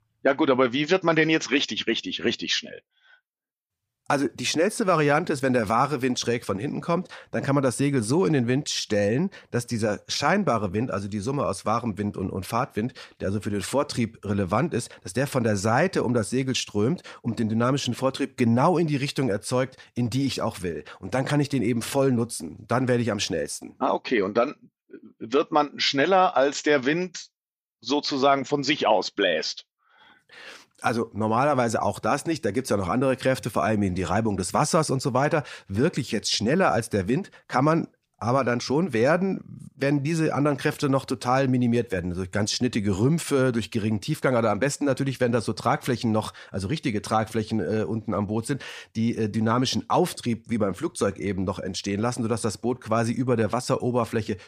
Ja, gut, aber wie wird man denn jetzt richtig, richtig, richtig schnell? Also, die schnellste Variante ist, wenn der wahre Wind schräg von hinten kommt, dann kann man das Segel so in den Wind stellen, dass dieser scheinbare Wind, also die Summe aus wahrem Wind und, und Fahrtwind, der so also für den Vortrieb relevant ist, dass der von der Seite um das Segel strömt und den dynamischen Vortrieb genau in die Richtung erzeugt, in die ich auch will. Und dann kann ich den eben voll nutzen. Dann werde ich am schnellsten. Ah, okay. Und dann wird man schneller, als der Wind sozusagen von sich aus bläst. Also normalerweise auch das nicht. Da gibt es ja noch andere Kräfte, vor allem in die Reibung des Wassers und so weiter. Wirklich jetzt schneller als der Wind kann man. Aber dann schon werden, wenn diese anderen Kräfte noch total minimiert werden, durch also ganz schnittige Rümpfe, durch geringen Tiefgang. oder am besten natürlich, wenn das so Tragflächen noch, also richtige Tragflächen äh, unten am Boot sind, die äh, dynamischen Auftrieb wie beim Flugzeug eben noch entstehen lassen, sodass das Boot quasi über der Wasseroberfläche